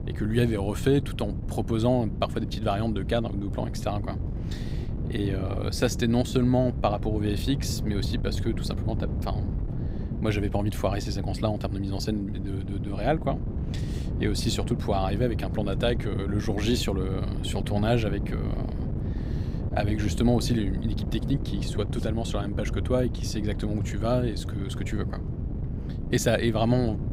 et que lui avait refait tout en proposant parfois des petites variantes de cadres, de plans, etc. Quoi. Et euh, ça, c'était non seulement par rapport au VFX, mais aussi parce que, tout simplement, tu moi j'avais pas envie de foirer ces séquences-là en termes de mise en scène de, de, de réel. quoi. Et aussi surtout de pouvoir arriver avec un plan d'attaque euh, le jour J sur le, sur le tournage, avec, euh, avec justement aussi une équipe technique qui soit totalement sur la même page que toi et qui sait exactement où tu vas et ce que, ce que tu veux. Quoi. Et ça et vraiment